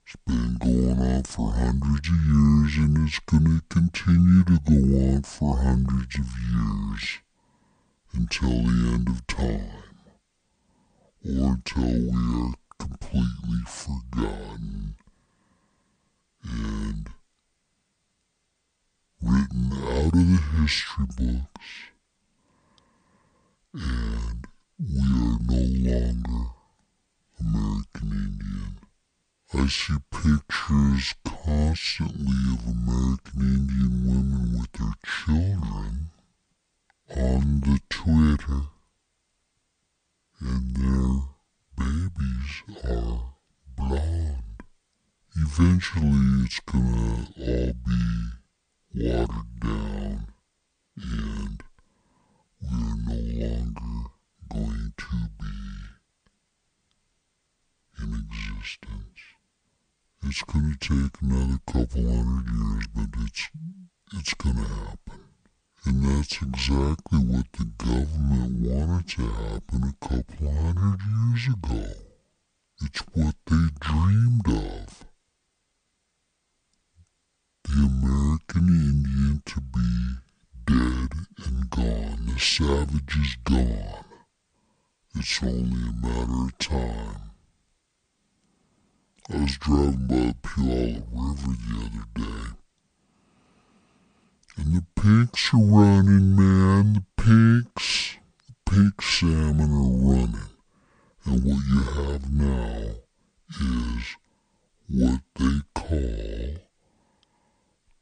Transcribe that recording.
been going on for hundreds of years, and it's going to continue to go on for hundreds of years until the end of time or until we are completely forgotten and written out of the history books, and we are no longer American Indian. I see pictures constantly of American Indian women with their children on the Twitter, and their babies are blonde. Eventually, it's going to all be watered down, and we are no longer going to be in existence. It's going to take another couple hundred years, but it's, it's going to happen, and that's exactly what the government wanted to happen a couple hundred years ago. It's what they dreamed of. The American Indian to be dead and gone. The savage is gone. It's only a matter of time. I was driving by the Puyallup River the other day, and the pinks are running, man. The pinks, the pink salmon are running, and what you have now is what they call